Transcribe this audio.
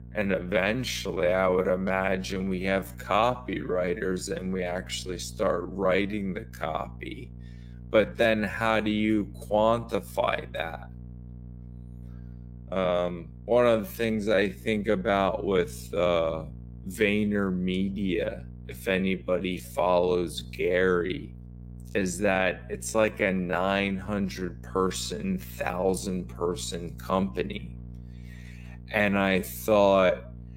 And eventually, I would imagine we have copywriters and we actually start writing the copy. But then, how do you quantify that? Um, one of the things I think about with uh, Vayner Media, if anybody follows Gary, is that it's like a nine hundred person, thousand person company, and I thought,